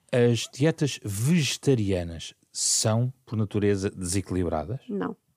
as dietas vegetarianas são, por natureza, desequilibradas? Não.